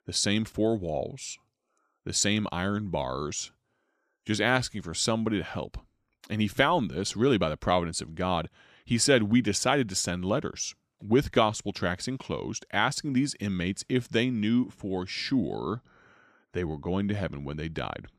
the same four walls. The same iron bars, just asking for somebody to help. And he found this really by the providence of God. He said, We decided to send letters with gospel tracts enclosed, asking these inmates if they knew for sure they were going to heaven when they died.